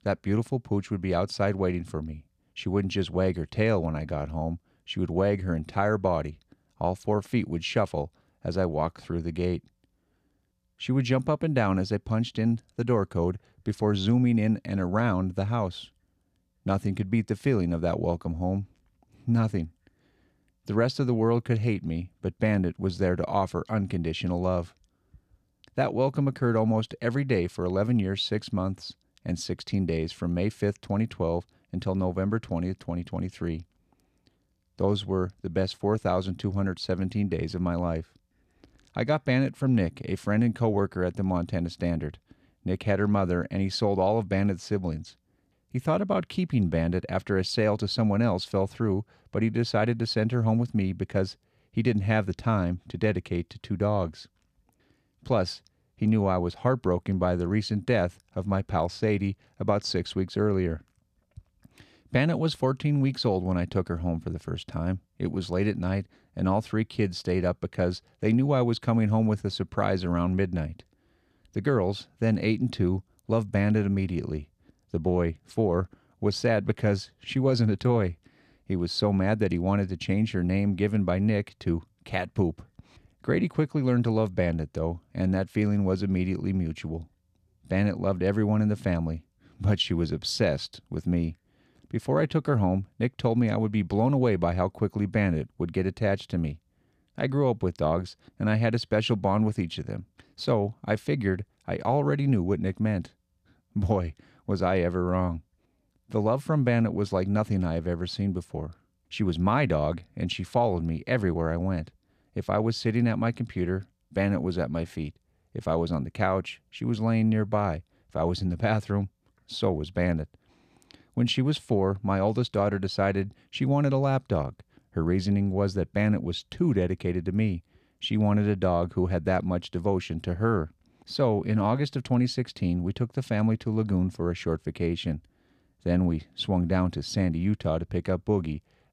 that beautiful Pooch would be outside waiting for me; she wouldn't just wag her tail when I got home, she would wag her entire body; all four feet would shuffle as I walked through the gate; she would jump up and down as I punched in the door code before zooming in and around the house; nothing could beat the feeling of that welcome home-nothing. The rest of the world could hate me, but Bandit was there to offer unconditional love. That welcome occurred almost every day for 11 years, 6 months, and 16 days from May 5, 2012, until November 20, 2023. Those were the best 4217 days of my life. I got Bandit from Nick, a friend and coworker at the Montana Standard. Nick had her mother and he sold all of Bandit's siblings. He thought about keeping Bandit after a sale to someone else fell through, but he decided to send her home with me because he didn't have the time to dedicate to two dogs. Plus, he knew I was heartbroken by the recent death of my pal Sadie about six weeks earlier. Bandit was fourteen weeks old when I took her home for the first time. It was late at night, and all three kids stayed up because they knew I was coming home with a surprise around midnight. The girls, then eight and two, loved Bandit immediately. The boy, four, was sad because she wasn't a toy. He was so mad that he wanted to change her name given by Nick to Cat Poop. Grady quickly learned to love Bandit though, and that feeling was immediately mutual. Bandit loved everyone in the family, but she was obsessed with me. Before I took her home, Nick told me I would be blown away by how quickly Bandit would get attached to me. I grew up with dogs, and I had a special bond with each of them. So, I figured I already knew what Nick meant. Boy, was I ever wrong. The love from Bandit was like nothing I've ever seen before. She was my dog, and she followed me everywhere I went. If I was sitting at my computer, Bannett was at my feet. If I was on the couch, she was laying nearby. If I was in the bathroom, so was Bannett. When she was four, my oldest daughter decided she wanted a lap dog. Her reasoning was that Bannett was too dedicated to me. She wanted a dog who had that much devotion to her. So, in August of 2016, we took the family to Lagoon for a short vacation. Then we swung down to sandy Utah to pick up Boogie.